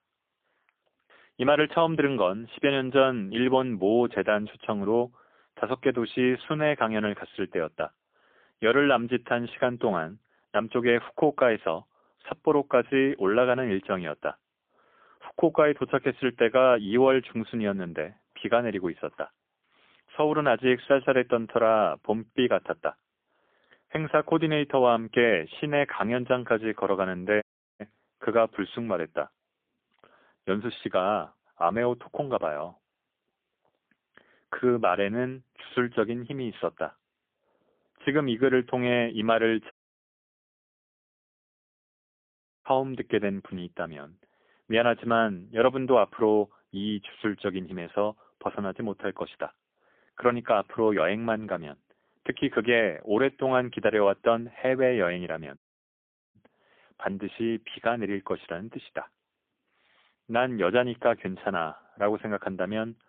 이 말을 처음 들은 건 10여 년전 일본 모 재단 초청으로 다섯 개 도시 순회 강연을 갔을 때였다. 열흘 남짓한 시간 동안 남쪽의 후쿠오카에서 삿포로까지 올라가는 일정이었다. 후쿠오카에 도착했을 때가 2월 중순이었는데 비가 내리고 있었다. 서울은 아직 쌀쌀했던 터라 봄비 같았다. 행사 코디네이터와 함께 시내 강연장까지 걸어가는데 그가 불쑥 말했다. 연수씨가 아메오 토콘가 봐요. 그 말에는 주술적인 힘이 있었다. 지금 이 글을 통해 이 말을 처음 듣게 된 분이 있다면 미안하지만 여러분도 앞으로 이 주술적인 힘에서 벗어나지 못할 것이다. 그러니까 앞으로 여행만 가면 특히 그게 오랫동안 기다려왔던 해외여행이라면 반드시 비가 내릴 것이라는 뜻이다. 난 여자니까 괜찮아라고 생각한다면